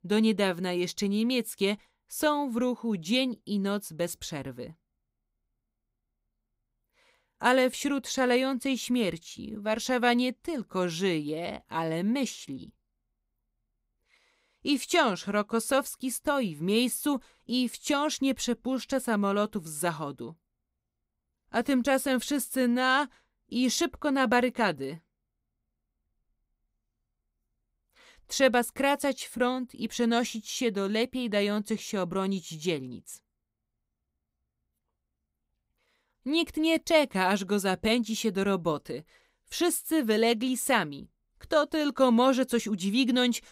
do niedawna jeszcze niemieckie, są w ruchu dzień i noc bez przerwy. Ale wśród szalejącej śmierci Warszawa nie tylko żyje, ale myśli. I wciąż Rokosowski stoi w miejscu, i wciąż nie przepuszcza samolotów z zachodu. A tymczasem wszyscy na i szybko na barykady. Trzeba skracać front i przenosić się do lepiej dających się obronić dzielnic. Nikt nie czeka, aż go zapędzi się do roboty. Wszyscy wylegli sami, kto tylko może coś udźwignąć,